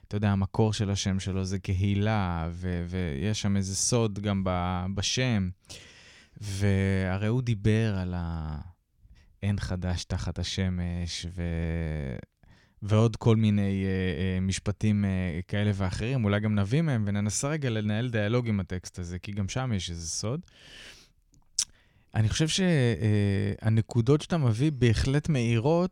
יודע, המקור של השם שלו זה קהילה, ו- ויש שם איזה סוד גם ב- בשם. והרי הוא דיבר על ה- אין חדש תחת השמש, ו... ועוד כל מיני משפטים כאלה ואחרים, אולי גם נביא מהם וננסה רגע לנהל דיאלוג עם הטקסט הזה, כי גם שם יש איזה סוד. אני חושב שהנקודות שאתה מביא בהחלט